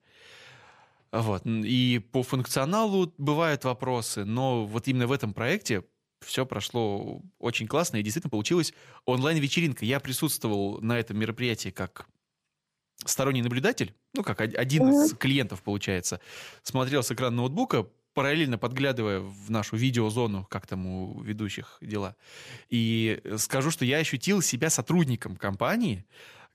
Вот. И по функционалу бывают вопросы, но вот именно в этом проекте все прошло очень классно и действительно получилась онлайн вечеринка. Я присутствовал на этом мероприятии как сторонний наблюдатель, ну как один из клиентов, получается, смотрел с экрана ноутбука параллельно подглядывая в нашу видеозону, как там у ведущих дела, и скажу, что я ощутил себя сотрудником компании,